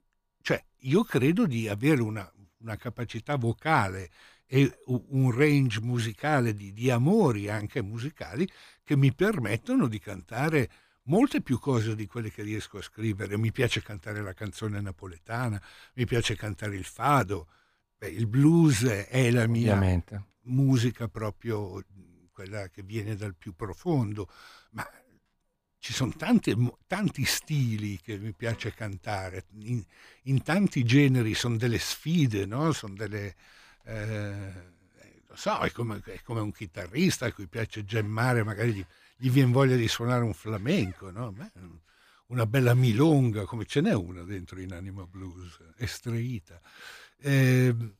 cioè, io credo di avere una una capacità vocale e un range musicale, di, di amori anche musicali, che mi permettono di cantare molte più cose di quelle che riesco a scrivere. Mi piace cantare la canzone napoletana, mi piace cantare il fado, Beh, il blues è la mia Ovviamente. musica proprio quella che viene dal più profondo, ma. Ci sono tanti, tanti stili che mi piace cantare. In, in tanti generi sono delle sfide, no? Sono delle... Eh, lo so, è come, è come un chitarrista a cui piace gemmare, magari gli, gli viene voglia di suonare un flamenco, no? Una bella milonga, come ce n'è una dentro in Anima Blues, estreita.